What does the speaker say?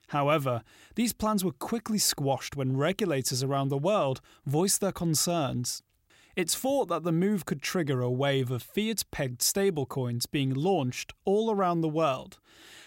However, these plans were quickly squashed when regulators around the world voiced their concerns. It's thought that the move could trigger a wave of fiat pegged stablecoins being launched all around the world.